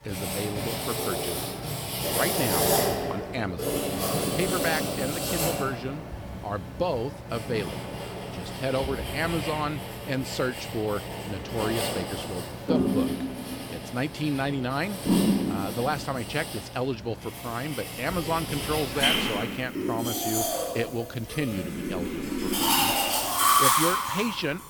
Is available for purchase right now on Amazon. Paperback and the Kindle version are both available. Just head over to Amazon and search for Notorious Bakersfield, the book. It's $19.99. Uh, the last time I checked, it's eligible for Prime, but Amazon controls that, so I can't promise you it will continue to be eligible for Prime. If you're patient